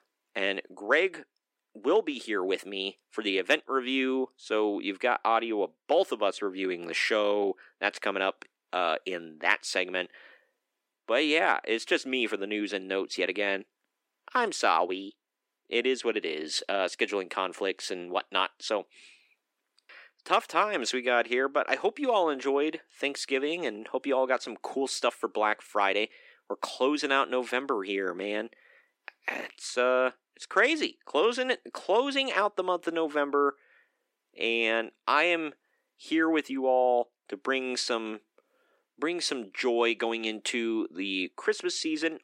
And Greg will be here with me for the event review, so you've got audio of both of us reviewing the show. That's coming up uh, in that segment. But yeah, it's just me for the news and notes yet again. I'm sorry. It is what it is, uh, scheduling conflicts and whatnot, so... Tough times we got here, but I hope you all enjoyed Thanksgiving and hope you all got some cool stuff for Black Friday. We're closing out November here, man. It's uh it's crazy. Closing it closing out the month of November and I am here with you all to bring some bring some joy going into the Christmas season